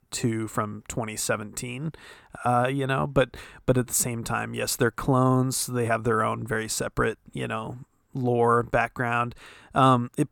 Two from twenty seventeen. Uh, you know, but but at the same time, yes, they're clones; so they have their own very separate, you know, lore background. Um, it